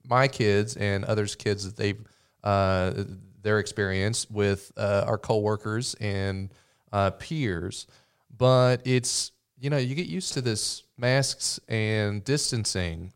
my kids and others kids that they've. their experience with uh, our coworkers and uh, peers. But it's, you know, you get used to this masks and distancing.